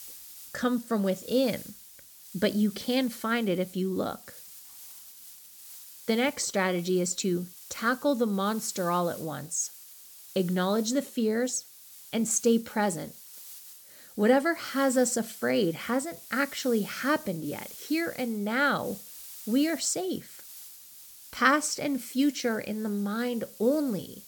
come from within but you can find it if you look. The next strategy is to tackle the monster all at once, acknowledge the fears, and stay present. Whatever has us afraid hasn't actually happened yet. Here and now, we are safe. Past and future in the mind only.